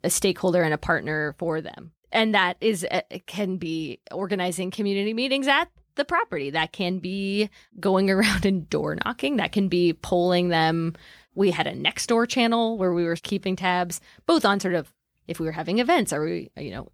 a stakeholder and a partner for them and that is it can be organizing community meetings at the property that can be going around and door knocking, that can be polling them. We had a next door channel where we were keeping tabs, both on sort of if we were having events, are we, you know,